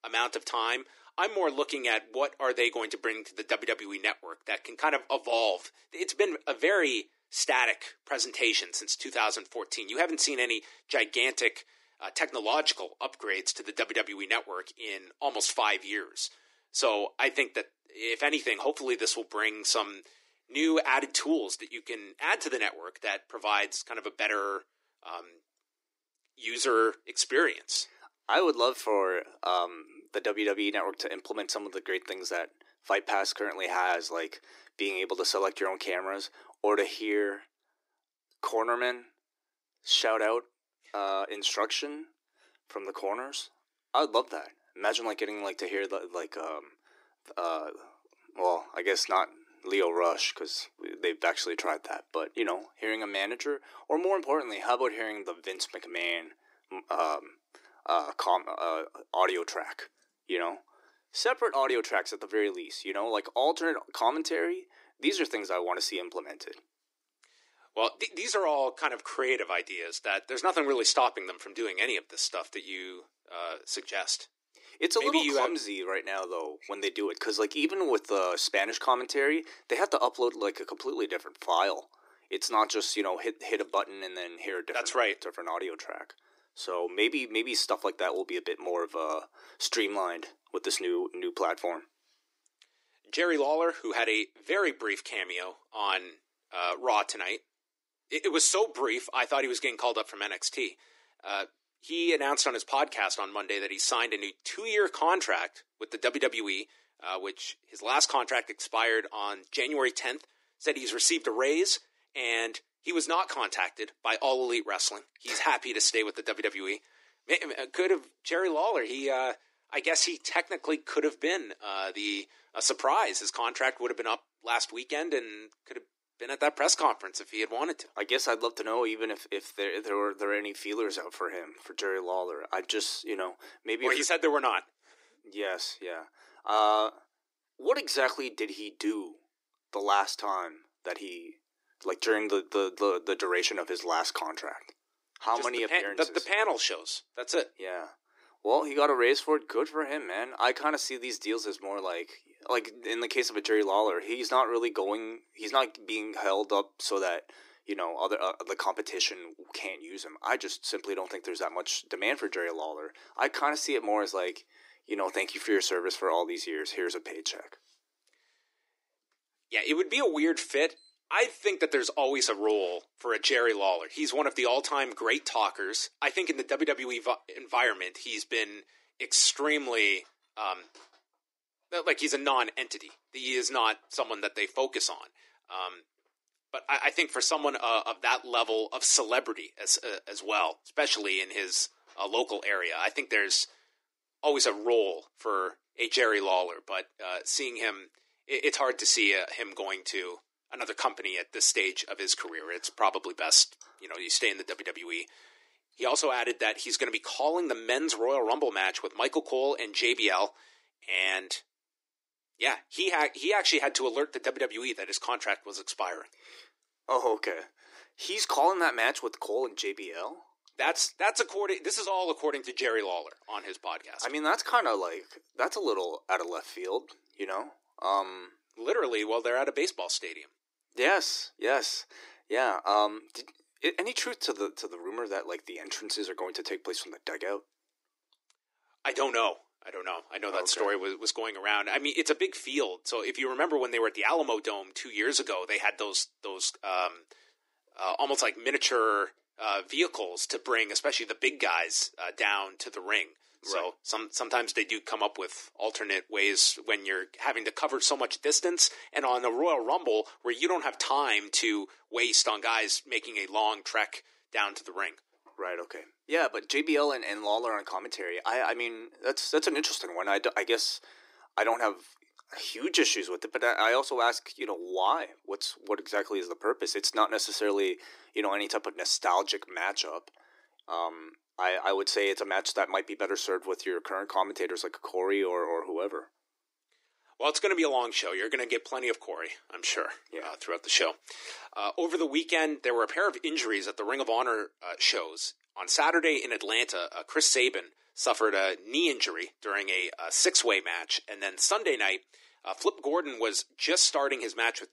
amount of time. I'm more looking at what are they going to bring to the WWE Network that can kind of evolve. It's been a very static presentation since 2014. You haven't seen any gigantic. Uh, technological upgrades to the WWE network in almost five years. So, I think that if anything, hopefully, this will bring some new added tools that you can add to the network that provides kind of a better um, user experience. I would love for um, the WWE network to implement some of the great things that Fight Pass currently has, like being able to select your own cameras or to hear cornermen shout out uh instruction from the corners i would love that imagine like getting like to hear the like um uh well i guess not leo rush because they've actually tried that but you know hearing a manager or more importantly how about hearing the vince mcmahon um uh, com- uh audio track you know separate audio tracks at the very least you know like alternate commentary these are things i want to see implemented well, th- these are all kind of creative ideas that there's nothing really stopping them from doing any of this stuff that you uh, suggest. It's a maybe little clumsy have... right now, though, when they do it because, like, even with the uh, Spanish commentary, they have to upload like a completely different file. It's not just you know hit hit a button and then hear a different. That's right, a different audio track. So maybe maybe stuff like that will be a bit more of a uh, streamlined with this new new platform. Jerry Lawler, who had a very brief cameo on uh, Raw tonight. It was so brief. I thought he was getting called up from NXT. Uh, he announced on his podcast on Monday that he signed a new two-year contract with the WWE, uh, which his last contract expired on January 10th. Said he's received a raise, and he was not contacted by All Elite Wrestling. He's happy to stay with the WWE. It could have Jerry Lawler. He, uh, I guess, he technically could have been uh, the a surprise. His contract would have been up last weekend, and could have. Been at that press conference if he had wanted to. I guess I'd love to know even if if there there were there were any feelers out for him for Jerry Lawler. I just you know maybe. Or he said there were not. Yes, yeah. Uh, what exactly did he do the last time that he like during the the, the, the duration of his last contract? How just many the appearances? Pan, the, the panel shows. That's it. Yeah. Well, he got a raise for it. Good for him, man. I kind of see these deals as more like like in the case of a Jerry Lawler he's not really going he's not being held up so that you know other uh, the competition can't use him i just simply don't think there's that much demand for jerry lawler i kind of see it more as like you know thank you for your service for all these years here's a paycheck yeah it would be a weird fit i think that there's always a role for a jerry lawler he's one of the all-time great talkers i think in the wwe v- environment he's been extremely um like he's a non-entity. He is not someone that they focus on. Um, but I, I think for someone uh, of that level of celebrity as uh, as well, especially in his uh, local area, I think there's always a role for a Jerry Lawler. But uh, seeing him, it, it's hard to see uh, him going to another company at this stage of his career. It's probably best, you know, you stay in the WWE. He also added that he's going to be calling the men's Royal Rumble match with Michael Cole and JBL and. Yeah, he ha- he actually had to alert the WWE that his contract was expiring. Oh, okay. He's calling that match with Cole and JBL. That's that's according. This is all according to Jerry Lawler on his podcast. I mean, that's kind of like that's a little out of left field, you know. Um, Literally, while well, they're at a baseball stadium. Yes. Yes. Yeah. Um, did, any truth to the to the rumor that like the entrances are going to take place from the dugout? I don't know. I don't know. I know that okay. story was going around. I mean, it's a big field. So if you remember when they were at the Alamo Dome two years ago, they had those those um, uh, almost like miniature uh, vehicles to bring, especially the big guys, uh, down to the ring. Right. So some, sometimes they do come up with alternate ways when you're having to cover so much distance. And on the Royal Rumble, where you don't have time to waste on guys making a long trek down to the ring. Right. Okay. Yeah, but JBL and, and Lawler on commentary. I, I mean, that's that's an interesting one. I, do, I guess I don't have huge issues with it, but I also ask, you know, why? What's what exactly is the purpose? It's not necessarily, you know, any type of nostalgic matchup. Um, I, I would say it's a match that might be better served with your current commentators like Corey or, or whoever. Well, it's going to be a long show. You're going to get plenty of Corey, I'm sure. Yeah. Uh, throughout the show. Uh, over the weekend, there were a pair of injuries at the Ring of Honor uh, shows. On Saturday in Atlanta, uh, Chris Sabin suffered a knee injury during a, a six way match. And then Sunday night, uh, Flip Gordon was just starting his match with